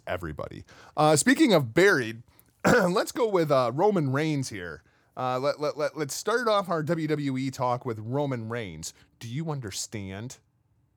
everybody. Uh, speaking of buried, let's go with uh, Roman Reigns here. Uh, let, let, let, let's start off our WWE talk with Roman Reigns. Do you understand?